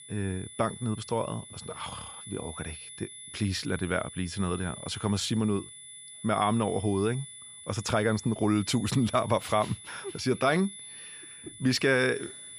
øh, bank nede på strøget, og sådan, oh, vi overgår det ikke. Det, please, lad det være at blive til noget der. Og så kommer Simon ud, med armene over hovedet, ikke? Og så trækker han sådan en rulle tusind lapper frem og siger, "Dang, vi skal